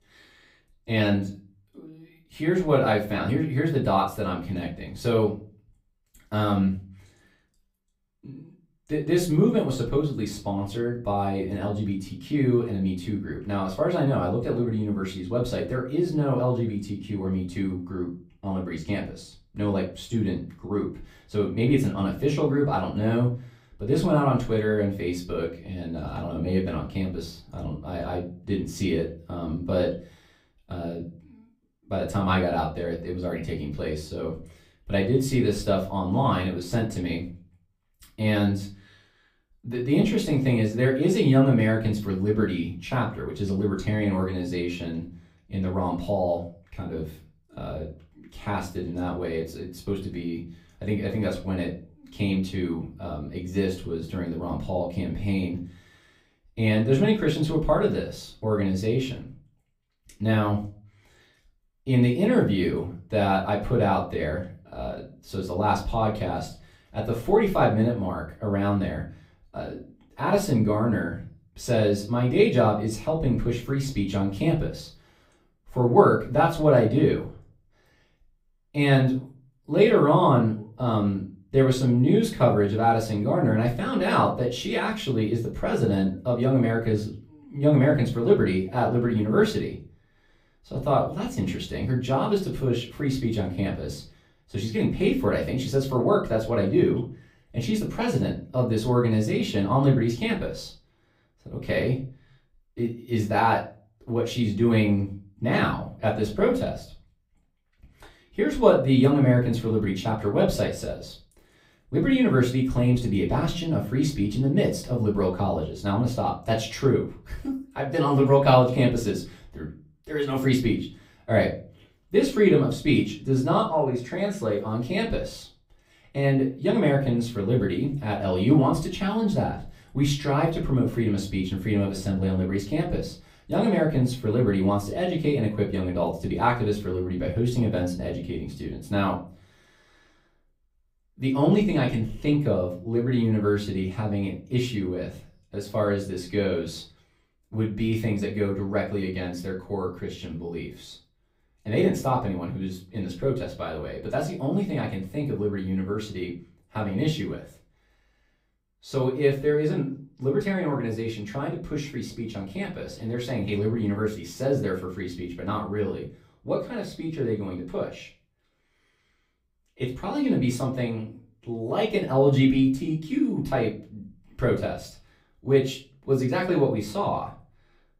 And here's what I've found. Here's, here's the dots that I'm connecting. So, um, th- this movement was supposedly sponsored by an LGBTQ and a me too group. Now, as far as I know, I looked at Liberty university's website. There is no LGBTQ or me too group on Liberty's campus. No like student group. So maybe it's an unofficial group. I don't know, but this went out on Twitter and Facebook and uh, I don't know, it may have been on campus. I don't, I, I didn't see it. Um, but, uh, by the time I got out there, it was already taking place. So, but I did see this stuff online. It was sent to me, and the, the interesting thing is there is a Young Americans for Liberty chapter, which is a libertarian organization in the Ron Paul kind of uh, casted in that way. It's it's supposed to be. I think I think that's when it came to um, exist was during the Ron Paul campaign, and there's many Christians who are part of this organization now. In the interview that I put out there, uh, so it's the last podcast, at the 45 minute mark around there, uh, Addison Garner says, My day job is helping push free speech on campus. For work, that's what I do. And later on, um, there was some news coverage of Addison Garner, and I found out that she actually is the president of Young, America's, Young Americans for Liberty at Liberty University. So I thought, well, that's interesting. Her job is to push free speech on campus. So she's getting paid for it, I think. She says, for work, that's what I do. And she's the president of this organization on Liberty's campus. I said, okay, is that what she's doing now at this protest? Here's what the Young Americans for Liberty chapter website says. Liberty University claims to be a bastion of free speech in the midst of liberal colleges. Now, I'm going to stop. That's true. I've been on liberal college campuses. They're... There is no free speech. All right. This freedom of speech does not always translate on campus. And Young Americans for Liberty at LU wants to challenge that. We strive to promote freedom of speech and freedom of assembly on Liberty's campus. Young Americans for Liberty wants to educate and equip young adults to be activists for liberty by hosting events and educating students. Now, the only thing I can think of Liberty University having an issue with as far as this goes. Would be things that go directly against their core Christian beliefs. And they didn't stop anyone who was in this protest, by the way. But that's the only thing I can think of Liberty University having an issue with. So if there is a libertarian organization trying to push free speech on campus, and they're saying, hey, Liberty University says they're for free speech, but not really, what kind of speech are they going to push? It's probably going to be something like an LGBTQ type protest, which was exactly what we saw.